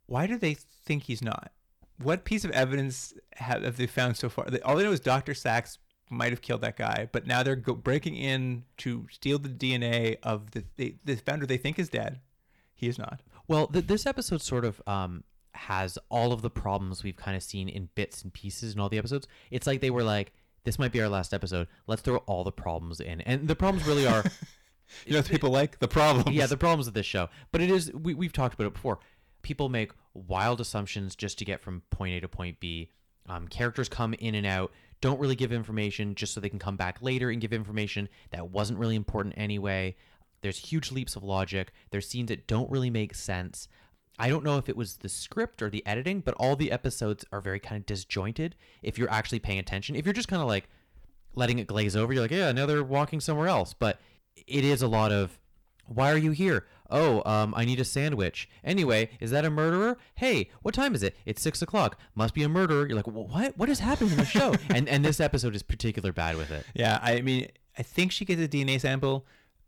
Why do they think he's not? What piece of evidence have they found so far? All they know is Doctor Sachs might have killed that guy, but now they're breaking in to steal the DNA of the the founder they think is dead. He is not. Well, th- this episode sort of. Um, has all of the problems we've kind of seen in bits and pieces in all the episodes it's like they were like this might be our last episode let's throw all the problems in and the problems really are you know what people it, like the problems yeah the problems of this show but it is we, we've talked about it before people make wild assumptions just to get from point a to point b um, characters come in and out don't really give information just so they can come back later and give information that wasn't really important anyway there's huge leaps of logic there's scenes that don't really make sense i don't know if it was the script or the editing but all the episodes are very kind of disjointed if you're actually paying attention if you're just kind of like letting it glaze over you're like yeah now they're walking somewhere else but it is a lot of why are you here oh um, i need a sandwich anyway is that a murderer hey what time is it it's six o'clock must be a murderer you're like well, what what is happening in the show and, and this episode is particularly bad with it yeah i mean i think she gets a dna sample